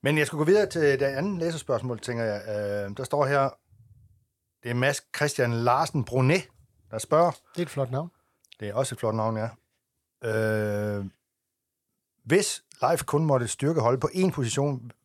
Men jeg skulle gå videre til den anden læserspørgsmål, tænker jeg. Øh, der står her, det er Mads Christian Larsen Brunet, der spørger, det er et flot navn. Det er også et flot navn, ja. Øh, hvis Live kun måtte styrke holde på en position,